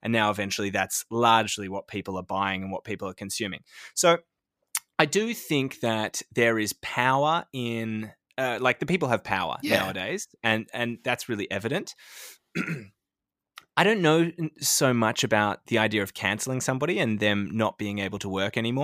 and now eventually that's largely what people are buying and what people are consuming so I do think that there is power in, uh, like, the people have power yeah. nowadays, and and that's really evident. I don't know so much about the idea of canceling somebody and them not being able to work